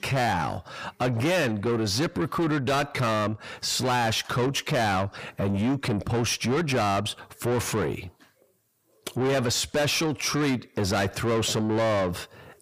cal again go to ziprecruiter.com slash coach cal and you can post your jobs for free we have a special treat as i throw some love